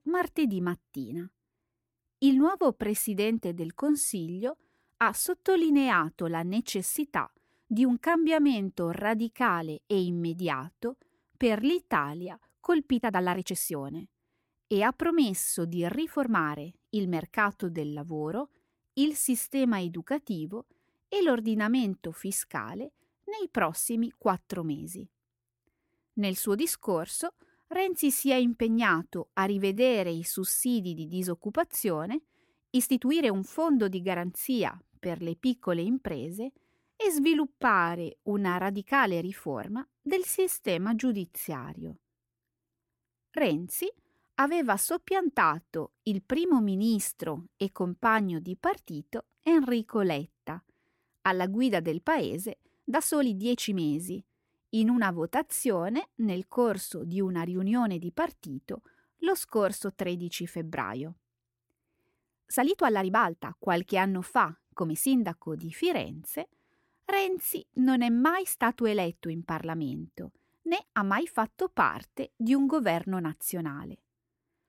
martedì mattina. Il nuovo Presidente del Consiglio ha sottolineato la necessità di un cambiamento radicale e immediato per l'Italia colpita dalla recessione e ha promesso di riformare il mercato del lavoro, il sistema educativo e l'ordinamento fiscale nei prossimi quattro mesi. Nel suo discorso Renzi si è impegnato a rivedere i sussidi di disoccupazione, istituire un fondo di garanzia per le piccole imprese e sviluppare una radicale riforma del sistema giudiziario. Renzi aveva soppiantato il primo ministro e compagno di partito Enrico Letta, alla guida del paese da soli dieci mesi. In una votazione nel corso di una riunione di partito lo scorso 13 febbraio. Salito alla ribalta qualche anno fa come sindaco di Firenze, Renzi non è mai stato eletto in Parlamento né ha mai fatto parte di un governo nazionale.